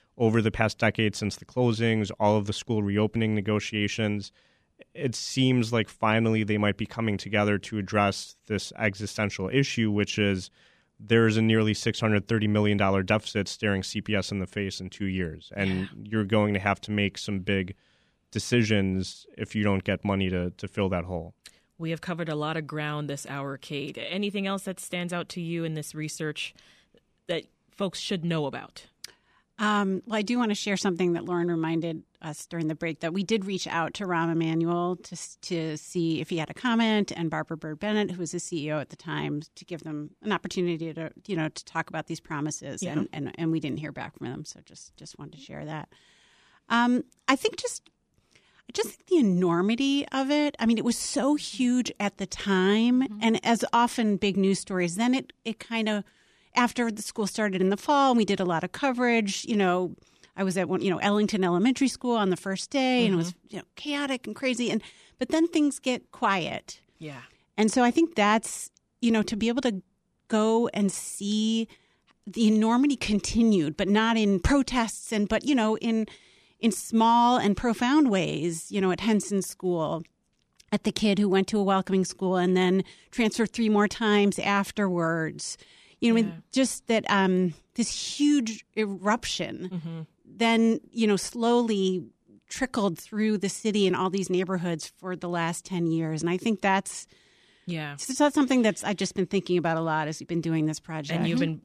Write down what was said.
over the past decade since the closings, all of the school reopening negotiations. It seems like finally they might be coming together to address this existential issue which is there's a nearly 630 million dollar deficit staring CPS in the face in 2 years and yeah. you're going to have to make some big decisions if you don't get money to to fill that hole. We have covered a lot of ground this hour Kate. Anything else that stands out to you in this research that folks should know about? Um, well, I do want to share something that Lauren reminded us during the break that we did reach out to Rahm Emanuel to, to see if he had a comment, and Barbara Bird Bennett, who was the CEO at the time, to give them an opportunity to you know to talk about these promises, yeah. and, and, and we didn't hear back from them. So just just wanted to share that. Um, I think just just the enormity of it. I mean, it was so huge at the time, mm-hmm. and as often big news stories, then it it kind of after the school started in the fall we did a lot of coverage you know i was at you know ellington elementary school on the first day mm-hmm. and it was you know chaotic and crazy and but then things get quiet yeah and so i think that's you know to be able to go and see the enormity continued but not in protests and but you know in in small and profound ways you know at henson school at the kid who went to a welcoming school and then transferred three more times afterwards you know, yeah. just that um, this huge eruption, mm-hmm. then you know, slowly trickled through the city and all these neighborhoods for the last ten years, and I think that's yeah, it's not something that's I've just been thinking about a lot as you have been doing this project. And you've been